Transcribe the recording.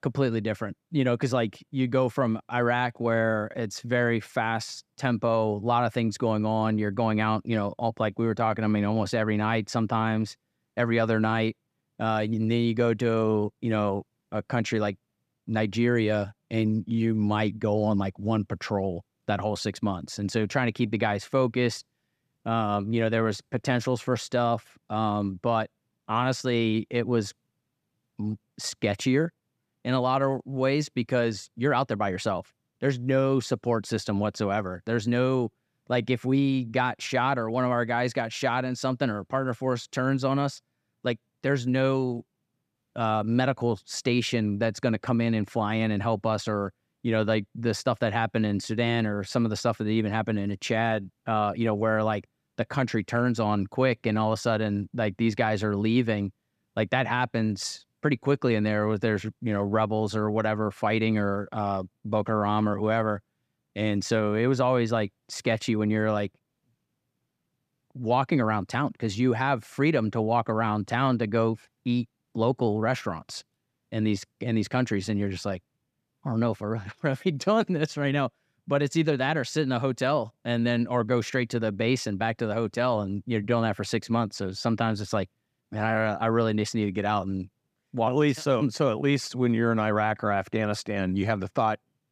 completely different, you know, because like you go from Iraq, where it's very fast tempo, a lot of things going on. You're going out, you know, all, like we were talking, I mean, almost every night sometimes. Every other night. Uh, and then you go to, you know, a country like Nigeria, and you might go on like one patrol that whole six months. And so trying to keep the guys focused, um, you know, there was potentials for stuff. Um, but honestly, it was sketchier in a lot of ways because you're out there by yourself. There's no support system whatsoever. There's no, like, if we got shot, or one of our guys got shot in something, or a partner force turns on us, like, there's no uh, medical station that's going to come in and fly in and help us, or, you know, like the stuff that happened in Sudan, or some of the stuff that even happened in Chad, uh, you know, where like the country turns on quick and all of a sudden, like, these guys are leaving. Like, that happens pretty quickly in there. Where there's, you know, rebels or whatever fighting, or uh, Boko Haram or whoever. And so it was always like sketchy when you're like walking around town because you have freedom to walk around town to go f- eat local restaurants in these in these countries. And you're just like, I don't know if I've really, really done this right now. But it's either that or sit in a hotel and then or go straight to the base and back to the hotel and you're doing that for six months. So sometimes it's like, man, I, I really just need to get out and walk at least town. so so at least when you're in Iraq or Afghanistan, you have the thought